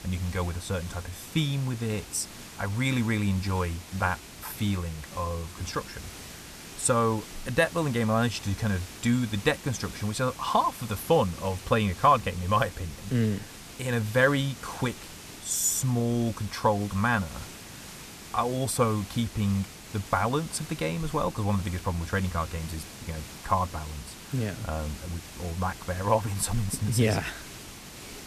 and you can go with a certain type of theme with it i really really enjoy that feeling of construction so a deck building game allows you to kind of do the deck construction which is half of the fun of playing a card game in my opinion mm. In a very quick, small, controlled manner, are also keeping the balance of the game as well. Because one of the biggest problems with trading card games is, you know, card balance. Yeah. Um, or lack thereof in some instances. Yeah.